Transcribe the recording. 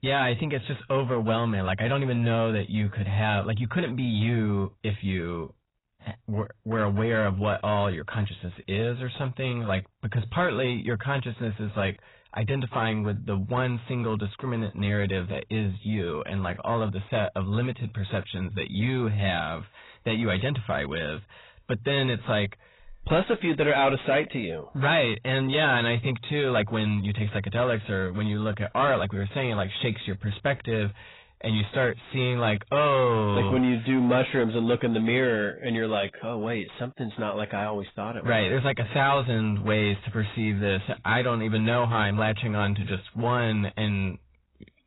yeah i think it's just overwhelming like i don't even know that you could have like you couldn't be you if you we're aware of what all your consciousness is, or something like because partly your consciousness is like identifying with the one single discriminant narrative that is you and like all of the set of limited perceptions that you have that you identify with. But then it's like plus a few that are out of sight to you, right? And yeah, and I think too, like when you take psychedelics or when you look at art, like we were saying, it like shakes your perspective and you start seeing like oh like when you do mushrooms and look in the mirror and you're like oh wait something's not like i always thought it was right. right there's like a thousand ways to perceive this i don't even know how i'm latching on to just one and